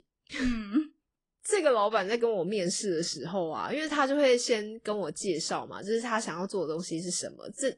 。嗯，这个老板在跟我面试的时候啊，因为他就会先跟我介绍嘛，就是他想要做的东西是什么，这